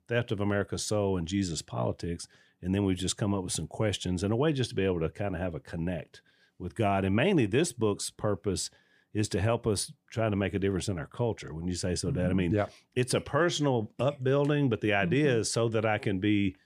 Theft of America's Soul and Jesus Politics. And then we have just come up with some questions in a way just to be able to kind of have a connect with God. And mainly, this book's purpose is to help us try to make a difference in our culture when you say so dad i mean yeah. it's a personal upbuilding but the mm-hmm. idea is so that i can be